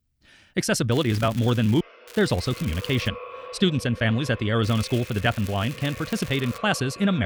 Accessibility is about more than movement, there's also communication. Students and families at the Arizona School for the Deaf and Blind can participate in classes in